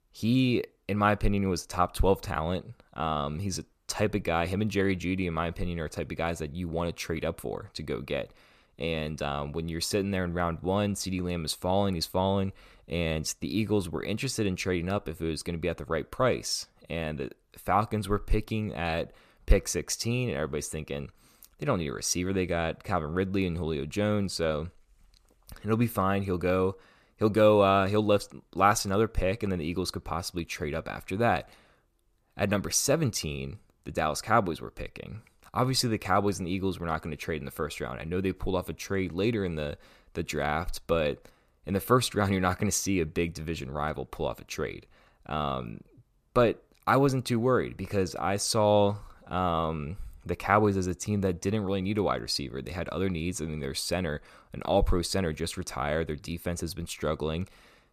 he, in my opinion, was a top 12 talent. Um, he's a Type of guy, him and Jerry Judy, in my opinion, are the type of guys that you want to trade up for to go get. And um, when you're sitting there in round one, CD Lamb is falling, he's falling, and the Eagles were interested in trading up if it was going to be at the right price. And the Falcons were picking at pick sixteen, and everybody's thinking they don't need a receiver. They got Calvin Ridley and Julio Jones, so it'll be fine. He'll go, he'll go, uh, he'll last another pick, and then the Eagles could possibly trade up after that at number seventeen. The Dallas Cowboys were picking. Obviously, the Cowboys and the Eagles were not going to trade in the first round. I know they pulled off a trade later in the the draft, but in the first round, you're not going to see a big division rival pull off a trade. Um, but I wasn't too worried because I saw um, the Cowboys as a team that didn't really need a wide receiver. They had other needs. I mean, their center, an All Pro center, just retired. Their defense has been struggling.